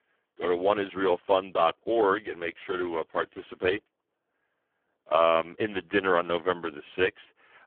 Go to oneisraelfund.org and make sure to uh, participate um, in the dinner on November the 6th.